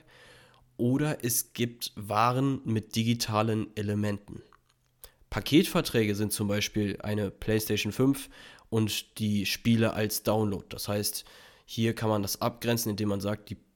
oder es gibt Waren mit digitalen Elementen. Paketverträge sind zum Beispiel eine PlayStation 5 und die Spiele als Download. Das heißt, hier kann man das abgrenzen, indem man sagt, die